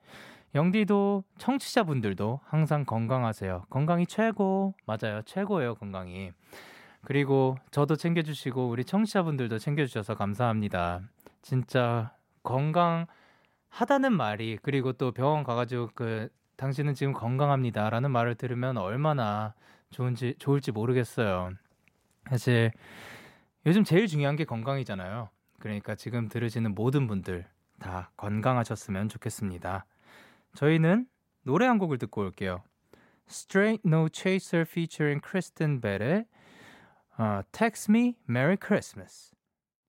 영디도, 청취자분들도 항상 건강하세요. 건강이 최고. 맞아요. 최고예요, 건강이. 그리고, 저도 챙겨주시고, 우리 청취자분들도 챙겨주셔서 감사합니다. 진짜, 건강하다는 말이, 그리고 또 병원 가가지고, 그, 당신은 지금 건강합니다라는 말을 들으면 얼마나 좋은지, 좋을지 모르겠어요. 사실, 요즘 제일 중요한 게 건강이잖아요. 그러니까 지금 들으시는 모든 분들 다 건강하셨으면 좋겠습니다. 저희는 노래 한 곡을 듣고 올게요. Straight No Chaser featuring Kristen Bell의 Uh, Text Me Merry Christmas